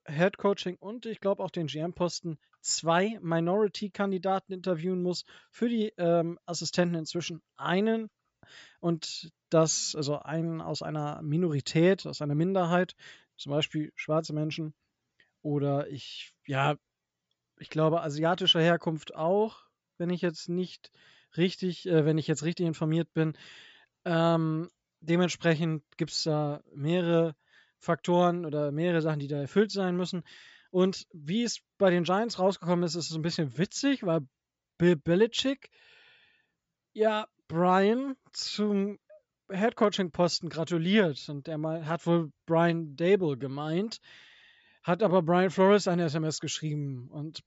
Head Coaching und ich glaube auch den GM-Posten zwei Minority-Kandidaten interviewen muss. Für die ähm, Assistenten inzwischen einen und dass also einen aus einer Minorität, aus einer Minderheit, zum Beispiel schwarze Menschen oder ich, ja, ich glaube, asiatischer Herkunft auch, wenn ich jetzt nicht richtig, äh, wenn ich jetzt richtig informiert bin. Ähm, dementsprechend gibt es da mehrere Faktoren oder mehrere Sachen, die da erfüllt sein müssen. Und wie es bei den Giants rausgekommen ist, ist es ein bisschen witzig, weil Bill Belichick, ja, Brian, zum Headcoaching-Posten gratuliert und er hat wohl Brian Dable gemeint, hat aber Brian Flores eine SMS geschrieben und